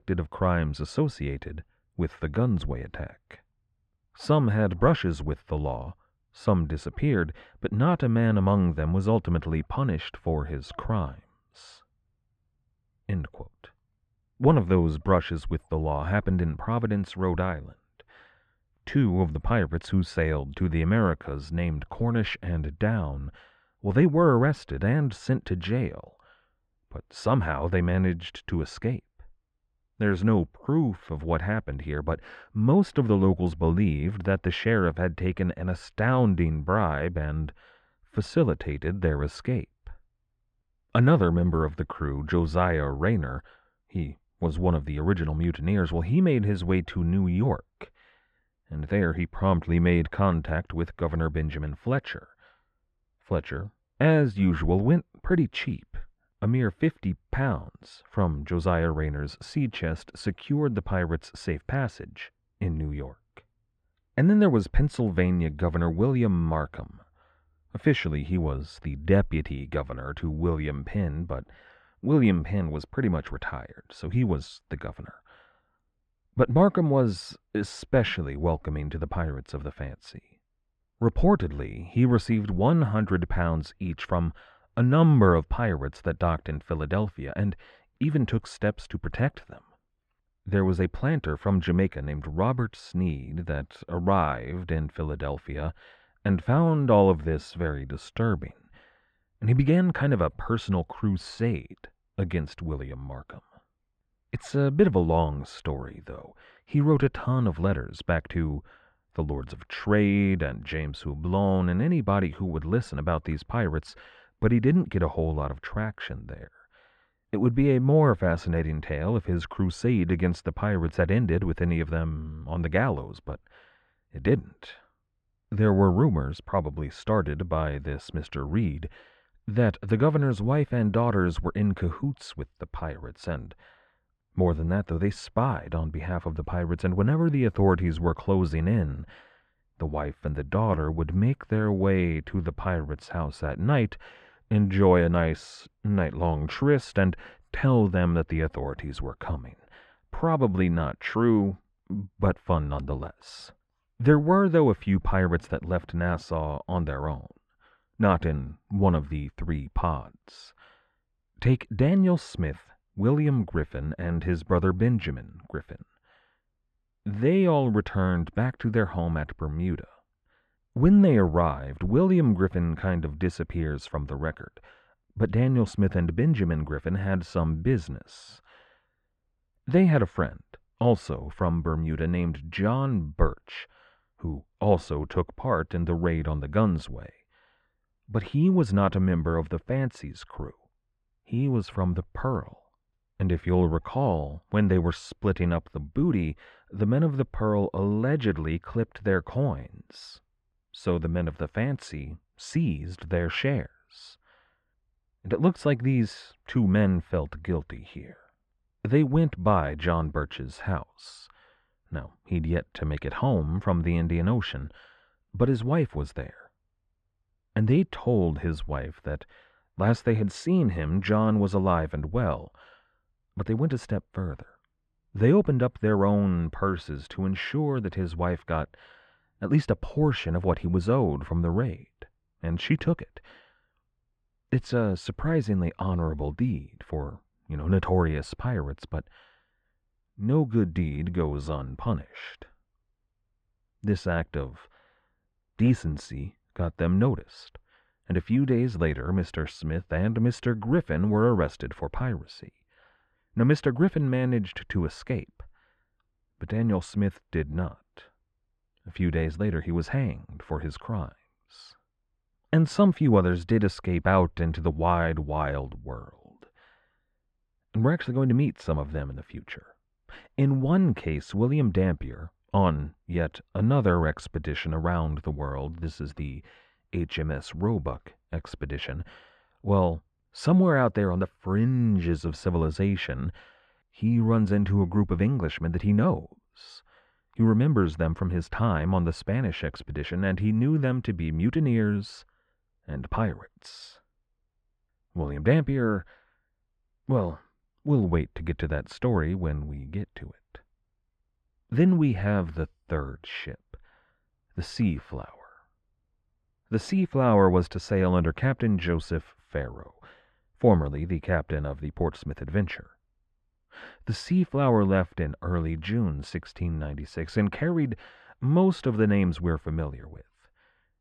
of crimes associated with the Gunsway attack. Some had brushes with the law, some disappeared, but not a man among them was ultimately punished for his crimes. End quote one of those brushes with the law happened in providence rhode island two of the pirates who sailed to the americas named cornish and down. well they were arrested and sent to jail but somehow they managed to escape there is no proof of what happened here but most of the locals believed that the sheriff had taken an astounding bribe and facilitated their escape another member of the crew josiah rayner he. Was one of the original mutineers. Well, he made his way to New York, and there he promptly made contact with Governor Benjamin Fletcher. Fletcher, as usual, went pretty cheap. A mere fifty pounds from Josiah Rayner's sea chest secured the pirates' safe passage in New York. And then there was Pennsylvania Governor William Markham. Officially, he was the deputy governor to William Penn, but William Penn was pretty much retired, so he was the governor. But Markham was especially welcoming to the pirates of the fancy. Reportedly, he received 100 pounds each from a number of pirates that docked in Philadelphia, and even took steps to protect them. There was a planter from Jamaica named Robert Sneed that arrived in Philadelphia and found all of this very disturbing, and he began kind of a personal crusade. Against William Markham. It's a bit of a long story, though. He wrote a ton of letters back to the Lords of Trade and James Houblon and anybody who would listen about these pirates, but he didn't get a whole lot of traction there. It would be a more fascinating tale if his crusade against the pirates had ended with any of them on the gallows, but it didn't. There were rumors, probably started by this Mr. Reed. That the governor's wife and daughters were in cahoots with the pirates, and more than that, though, they spied on behalf of the pirates. And whenever the authorities were closing in, the wife and the daughter would make their way to the pirates' house at night, enjoy a nice night long tryst, and tell them that the authorities were coming. Probably not true, but fun nonetheless. There were, though, a few pirates that left Nassau on their own. Not in one of the three pods. Take Daniel Smith, William Griffin, and his brother Benjamin Griffin. They all returned back to their home at Bermuda. When they arrived, William Griffin kind of disappears from the record, but Daniel Smith and Benjamin Griffin had some business. They had a friend, also from Bermuda, named John Birch, who also took part in the raid on the gunsway. But he was not a member of the Fancy's crew. He was from the Pearl. And if you'll recall, when they were splitting up the booty, the men of the Pearl allegedly clipped their coins. So the men of the Fancy seized their shares. And it looks like these two men felt guilty here. They went by John Birch's house. Now, he'd yet to make it home from the Indian Ocean. But his wife was there. And they told his wife that last they had seen him, John was alive and well. But they went a step further. They opened up their own purses to ensure that his wife got at least a portion of what he was owed from the raid, and she took it. It's a surprisingly honorable deed for, you know, notorious pirates, but no good deed goes unpunished. This act of decency. Got them noticed, and a few days later, Mr. Smith and Mr. Griffin were arrested for piracy. Now, Mr. Griffin managed to escape, but Daniel Smith did not. A few days later, he was hanged for his crimes. And some few others did escape out into the wide, wild world. And we're actually going to meet some of them in the future. In one case, William Dampier. On yet another expedition around the world. This is the HMS Roebuck expedition. Well, somewhere out there on the fringes of civilization, he runs into a group of Englishmen that he knows. He remembers them from his time on the Spanish expedition, and he knew them to be mutineers and pirates. William Dampier. Well, we'll wait to get to that story when we get to it. Then we have the third ship, the Seaflower. The Seaflower was to sail under Captain Joseph Farrow, formerly the captain of the Portsmouth Adventure. The Seaflower left in early June 1696 and carried most of the names we're familiar with.